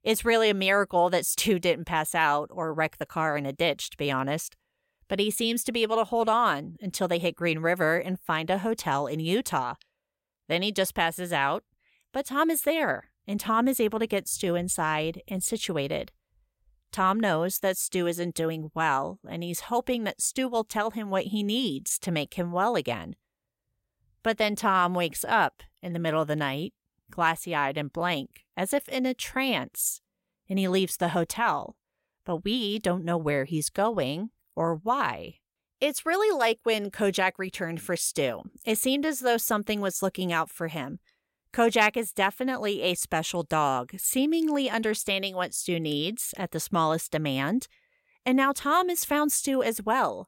It's really a miracle that Stu didn't pass out or wreck the car in a ditch, to be honest. But he seems to be able to hold on until they hit Green River and find a hotel in Utah. Then he just passes out, but Tom is there and Tom is able to get Stu inside and situated. Tom knows that Stu isn't doing well and he's hoping that Stu will tell him what he needs to make him well again. But then Tom wakes up in the middle of the night, glassy eyed and blank, as if in a trance, and he leaves the hotel. But we don't know where he's going or why. It's really like when Kojak returned for Stu. It seemed as though something was looking out for him. Kojak is definitely a special dog, seemingly understanding what Stu needs at the smallest demand. And now Tom has found Stu as well.